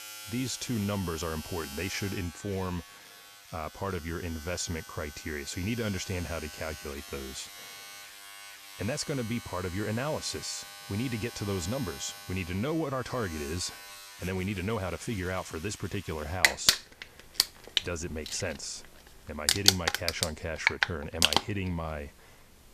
these two numbers are important. They should inform uh, part of your investment criteria. So you need to understand how to calculate those. And that's going to be part of your analysis. We need to get to those numbers. We need to know what our target is, and then we need to know how to figure out for this particular house does it make sense? Am I hitting my cash on cash return? Am I hitting my